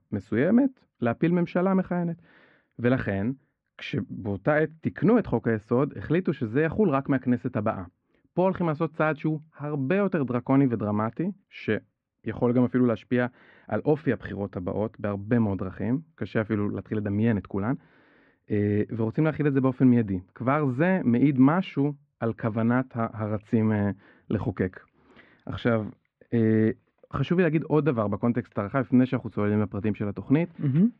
מסוימת להפיל ממשלה מכהנת. ולכן כשבאותה עת תיקנו את חוק היסוד החליטו שזה יחול רק מהכנסת הבאה. פה הולכים לעשות צעד שהוא הרבה יותר דרקוני ודרמטי ש... יכול גם אפילו להשפיע על אופי הבחירות הבאות בהרבה מאוד דרכים קשה אפילו להתחיל לדמיין את כולן אה, ורוצים להכיל את זה באופן מיידי כבר זה מעיד משהו על כוונת הרצים אה, לחוקק. עכשיו אה, חשוב לי להגיד עוד דבר בקונטקסט הרחב לפני שאנחנו צועלים לפרטים של התוכנית